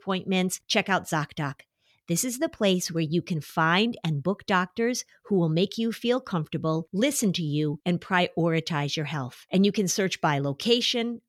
check out zocdoc this is the place where you can find and book doctors who will make you feel comfortable listen to you and prioritize your health and you can search by location